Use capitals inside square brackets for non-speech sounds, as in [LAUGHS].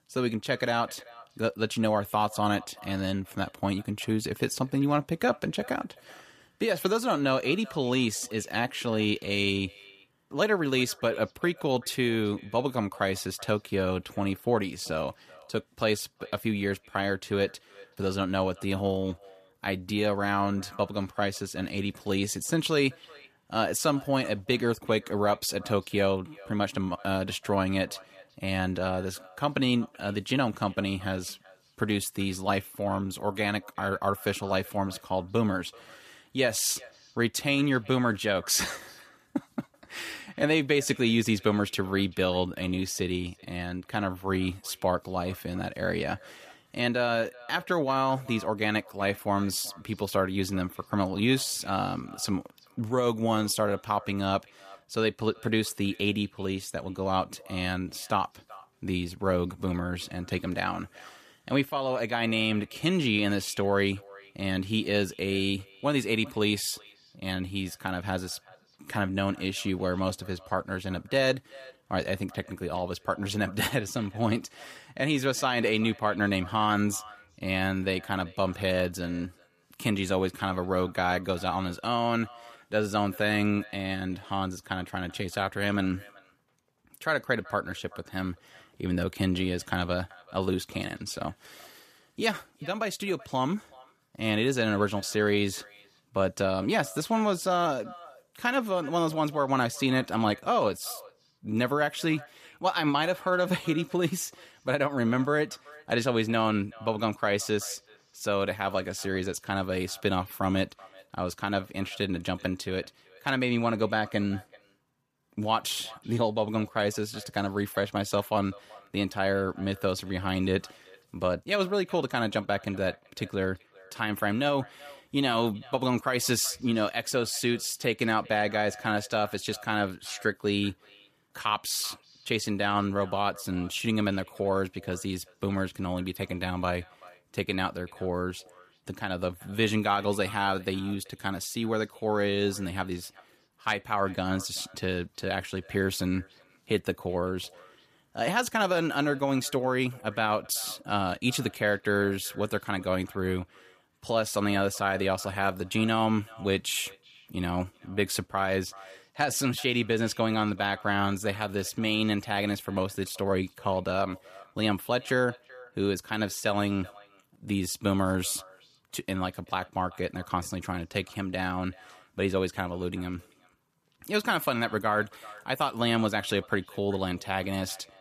so that we can check it out, let you know our thoughts on it, and then from that point you can choose if it's something you want to pick up and check out yes, for those who don't know, 80 police is actually a later release, but a prequel to bubblegum crisis tokyo 2040, so it took place a few years prior to it. for those who don't know what the whole idea around bubblegum crisis and 80 police, essentially uh, at some point a big earthquake erupts at tokyo, pretty much to, uh, destroying it. and uh, this company, uh, the genome company, has produced these life forms, organic, ar- artificial life forms called boomers. Yes, retain your boomer jokes. [LAUGHS] and they basically use these boomers to rebuild a new city and kind of re spark life in that area. And uh, after a while, these organic life forms, people started using them for criminal use. Um, some rogue ones started popping up. So they po- produced the 80 police that would go out and stop these rogue boomers and take them down. And we follow a guy named Kenji in this story. And he is a one of these eighty police, and he's kind of has this kind of known issue where most of his partners end up dead. Or I think technically all of his partners end up dead at some point. And he's assigned a new partner named Hans, and they kind of bump heads. And Kenji's always kind of a rogue guy, goes out on his own, does his own thing. And Hans is kind of trying to chase after him and try to create a partnership with him, even though Kenji is kind of a, a loose cannon. So yeah, done by Studio Plum. And it is an original series, but um, yes, this one was uh, kind of one of those ones where when I've seen it, I'm like, oh, it's never actually. Well, I might have heard of Haiti Police, but I don't remember it. I just always known Bubblegum Crisis. So to have like a series that's kind of a spinoff from it, I was kind of interested in to jump into it. it. Kind of made me want to go back and watch the whole Bubblegum Crisis just to kind of refresh myself on the entire mythos behind it. But yeah, it was really cool to kind of jump back into that particular. Time frame, no, you know, bubblegum crisis, you know, exosuits taking out bad guys, kind of stuff. It's just kind of strictly cops chasing down robots and shooting them in their cores because these boomers can only be taken down by taking out their cores. The kind of the vision goggles they have, they use to kind of see where the core is, and they have these high power guns to to actually pierce and hit the cores. Uh, it has kind of an undergoing story about uh, each of the characters, what they're kind of going through plus on the other side they also have the genome which you know big surprise has some shady business going on in the backgrounds they have this main antagonist for most of the story called um, liam fletcher who is kind of selling these boomers to, in like a black market and they're constantly trying to take him down but he's always kind of eluding them it was kind of fun in that regard i thought Liam was actually a pretty cool little antagonist